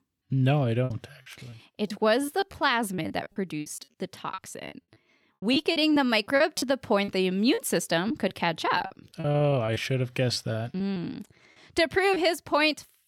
No, I don't, actually. It was the plasmid that produced the toxin, weakening the microbe to the point the immune system could catch up. Oh, I should have guessed that. Mm. To prove his point,